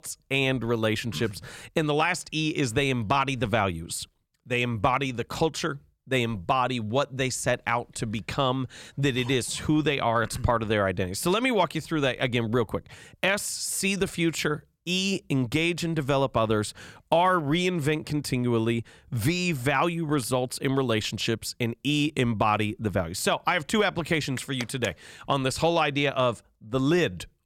and relationships. And the last E is they embody the values. They embody the culture. They embody what they set out to become, that it is who they are. It's part of their identity. So let me walk you through that again, real quick. S, see the future. E, engage and develop others. R, reinvent continually. V, value results in relationships. And E, embody the values. So I have two applications for you today on this whole idea of the lid